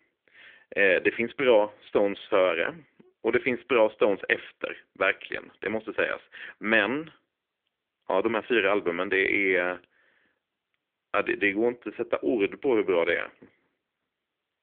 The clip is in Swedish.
Det finns bra Stones före och det finns bra Stones efter. Verkligen, det måste sägas. Men... Ja, de här fyra albumen, det är ja, det, det går inte att sätta ord på hur bra det är.